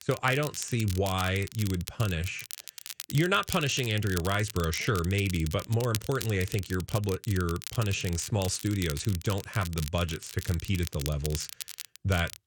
So I don't see why you would punish. You're not punishing Andrea Riseborough, sure, maybe, but more importantly I think you're public, you're punishing small studios who don't have the budgets to compete at the levels that,